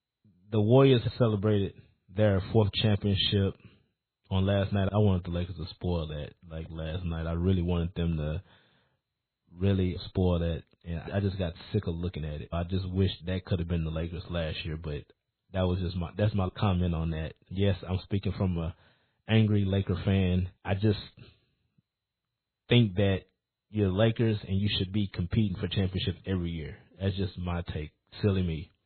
the Warriors celebrated their fourth championship on last night. I wanted the Lakers to spoil that, like last night. I really wanted them to really spoil that, and I just got sick of looking at it. I just wish that could have been the Lakers last year, but that was just my. That's my comment on that. Yes, I'm speaking from a angry Laker fan. I just think that you're the Lakers and you should be competing for championships every year. That's just my take. Silly me.